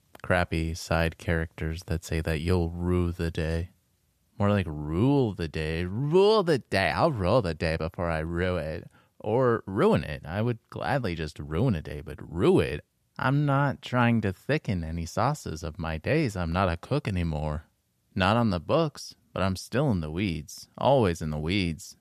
crappy side characters that say that you'll rue the day. More like rule the day. Rule the day. I'll rule the day before I rue it. Or ruin it. I would gladly just ruin a day, but rue it. I'm not trying to thicken any sauces of my days. I'm not a cook anymore. Not on the books, but I'm still in the weeds. Always in the weeds.